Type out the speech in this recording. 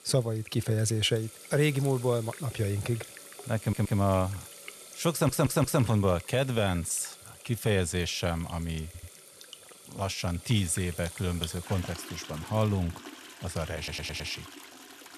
szavait, kifejezéseit a régi múltból napjainkig. Nekem a sok szempontból a kedvenc kifejezésem, ami lassan tíz éve különböző kontextusban hallunk, az a rezsi.